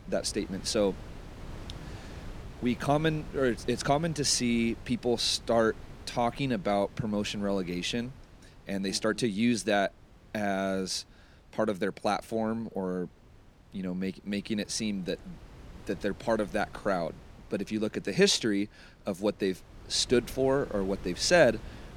that statement so we common or it's common to see people start talking about promotion relegation and they start mm-hmm. to use that as part of their platform or you know make, making it seem that that they're part of that crowd but if you look at the history of what they've stood for or what they've said